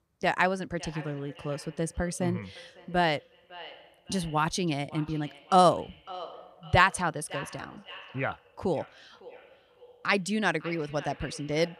i wasn't particularly close with this person mm-hmm. but just watching it and being like oh that's how this goes down yeah cool i do not agree with what that person did